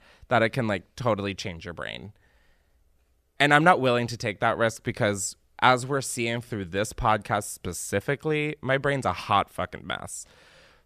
that it can like totally change your brain. And I'm not willing to take that risk because as we're seeing through this podcast specifically, my brain's a hot fucking mess.